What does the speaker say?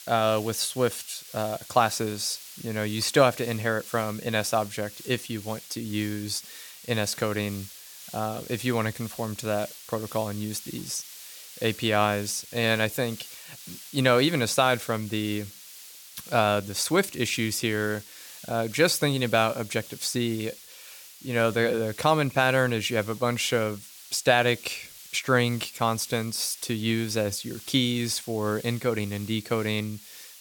uh, with Swift uh, classes, you know, you still have to inherit from NS object if you want to use NS coding. Uh, if you want to conform to that protocol and use these APIs. And I think, you know, even aside from the uh, the Swift issues here, uh, just thinking about Objective C, you know, the, the common pattern is you have a bunch of static string constants to use as your keys for encoding and decoding uh,